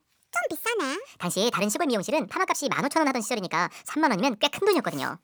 어, 좀 비싸네. 당시 다른 시골 미용실은 파마 값이 15,000원 하던 시절이니까 3만 원이면 꽤큰 돈이었거든요.